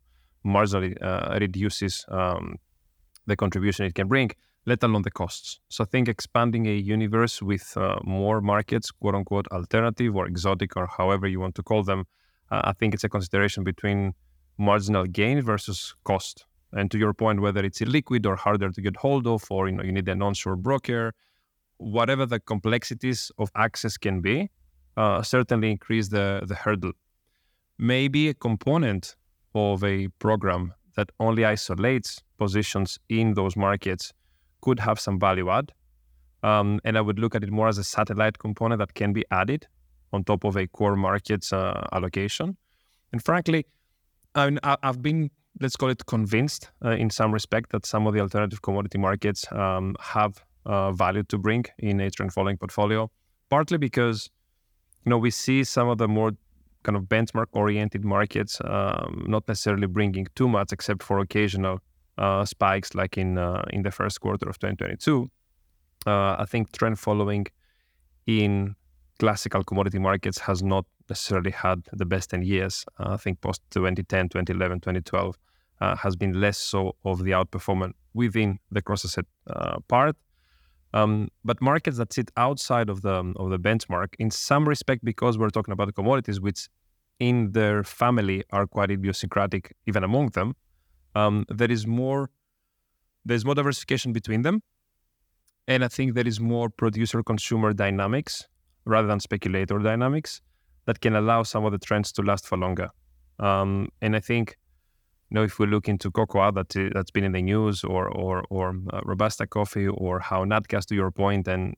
marginally uh, reduces um, the contribution it can bring, let alone the costs. So I think expanding a universe with uh, more markets, quote unquote, alternative or exotic or however you want to call them, uh, I think it's a consideration between marginal gain versus cost. And to your point, whether it's illiquid or harder to get hold of, or you, know, you need an onshore broker. Whatever the complexities of access can be, uh, certainly increase the the hurdle. Maybe a component of a program that only isolates positions in those markets could have some value add, um, and I would look at it more as a satellite component that can be added on top of a core markets uh, allocation. And frankly, I mean, I've been let's call it convinced uh, in some respect that some of the alternative commodity markets um, have. Uh, value to bring in a trend following portfolio, partly because you know we see some of the more kind of benchmark oriented markets um, not necessarily bringing too much, except for occasional uh, spikes like in uh, in the first quarter of 2022. Uh, I think trend following in classical commodity markets has not necessarily had the best ten years. Uh, I think post 2010, 2011, 2012 uh, has been less so of the outperformance within the cross asset uh, part. Um, but markets that sit outside of the of the benchmark, in some respect, because we're talking about the commodities, which, in their family, are quite idiosyncratic, even among them, um, there is more. There's more diversification between them, and I think there is more producer-consumer dynamics rather than speculator dynamics that can allow some of the trends to last for longer. Um, and I think. You know, if we look into cocoa that that's been in the news, or or or uh, robusta coffee, or how Natcast to your point, and